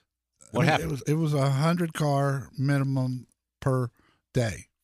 What I mean, happened? It was it was a hundred car minimum per day